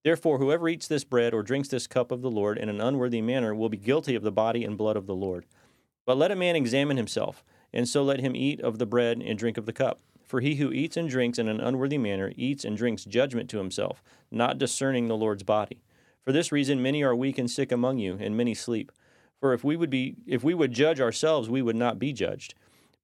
Therefore, whoever eats this bread or drinks this cup of the Lord in an unworthy manner will be guilty of the body and blood of the Lord. But let a man examine himself, and so let him eat of the bread and drink of the cup; for he who eats and drinks in an unworthy manner eats and drinks judgment to himself, not discerning the Lord's body. For this reason, many are weak and sick among you, and many sleep, for if we would be, if we would judge ourselves, we would not be judged.